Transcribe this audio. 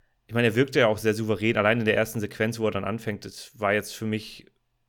Ich meine, er wirkte ja auch sehr souverän, allein in der ersten Sequenz, wo er dann anfängt, das war jetzt für mich,